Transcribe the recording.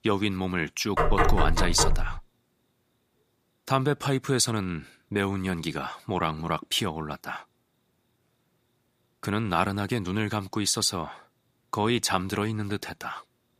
여윈 몸을 쭉 뻗고 앉아 있었다. 담배 파이프에서는 매운 연기가 모락모락 피어올랐다. 그는 나른하게 눈을 감고 있어서 거의 잠들어 있는 듯했다.